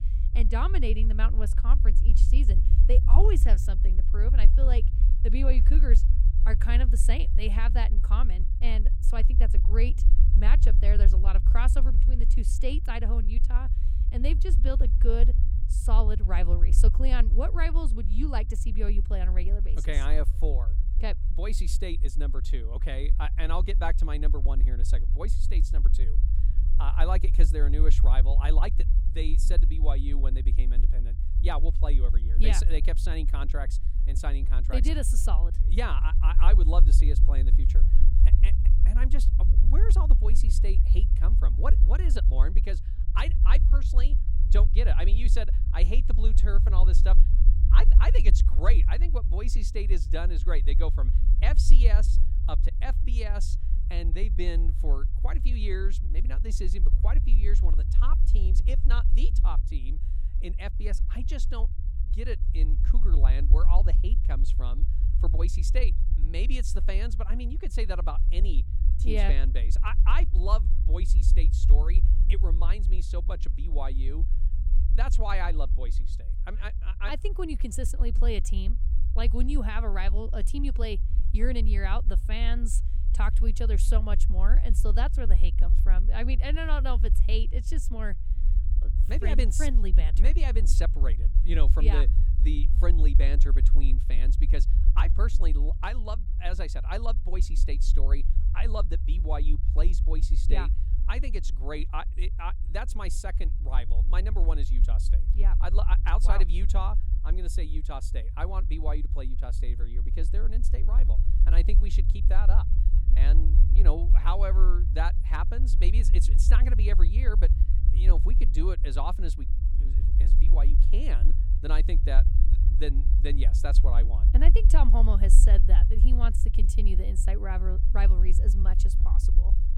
and dominating the mountain west conference each season they always have something to prove and i feel like the byu cougars are kind of the same they have that in common and so i think that's a great Matchup there. There's a lot of crossover between the two states, Idaho and Utah, and they've just built a good, solid rivalry. So, Cleon, what rivals would you like to see BYU play on a regular basis? Okay, I have four. Okay. Boise State is number two, okay? I, and I'll get back to my number one here in a second. Boise State's number two. Uh, I like it because they're a newish rival. I like that they said to BYU when they became independent, yeah, we'll play you every year. Yeah. They, they kept signing contracts and signing contracts. They did us a solid. Yeah, I, I would love to see us play in the future. And I'm just, where's all the Boise State hate come from? What what is it, Lauren? Because I I personally don't get it. I mean, you said I hate the blue turf and all this stuff. I I think it's great. I think what Boise State has done is great. They go from FCS up to FBS, and they've been for quite a few years. Maybe not this season, but quite a few years. One of the top teams, if not the top team, in FBS. I just don't. Get it in Cougarland where all the hate comes from for Boise State. Maybe it's the fans, but I mean, you could say that about any team's yeah. fan base. I, I love Boise state story. It reminds me so much of BYU. That's why I love Boise State. I, mean, I, I, I, I think when you consistently play a team, like when you have a rival, a team you play year in and year out, the fans talk to each other so much more. And so that's where the hate comes from. I mean, and I don't know if it's hate, it's just more maybe friend, i've been friendly banter maybe i've been separated you know from yeah. the, the friendly banter between fans because i personally i love as i said i love boise state's story i love that byu plays boise state yeah. i think it's great I, it, I, that's my second rival my number one is utah state yeah I, I, outside wow. of utah i'm going to say utah state i want byu to play utah state every year because they're an in-state rival and i think we should keep that up and you know however that happens maybe it's, it's, it's not going to be every year but you know if we could do it as often as we as BYU can then i think that th- then then yes that's what i want and i think tom homo has said that that he wants to continue the insight rival- rivalries as much as possible